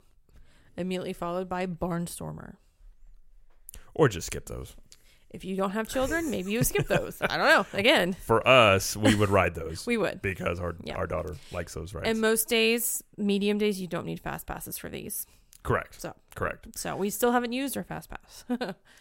Immediately followed by Barnstormer. Or just skip those. If you don't have children, maybe you skip those. I don't know. Again, for us, we would ride those. we would because our yeah. our daughter likes those rides. And most days, medium days, you don't need fast passes for these. Correct. So. correct so we still haven't used our fast pass